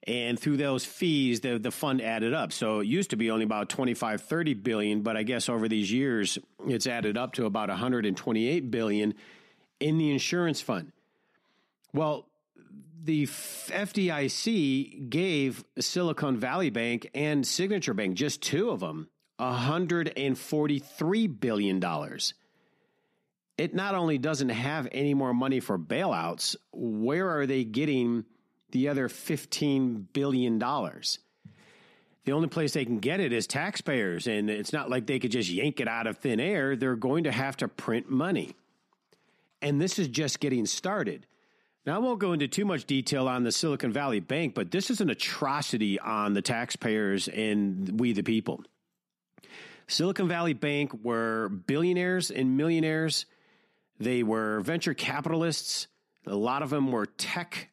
and through those fees, the, the fund added up. So it used to be only about 25, 30 billion, but I guess over these years, it's added up to about 128 billion in the insurance fund. Well, the FDIC gave Silicon Valley Bank and Signature Bank, just two of them, $143 billion. It not only doesn't have any more money for bailouts, where are they getting? The other $15 billion. The only place they can get it is taxpayers. And it's not like they could just yank it out of thin air. They're going to have to print money. And this is just getting started. Now, I won't go into too much detail on the Silicon Valley Bank, but this is an atrocity on the taxpayers and we the people. Silicon Valley Bank were billionaires and millionaires, they were venture capitalists. A lot of them were tech.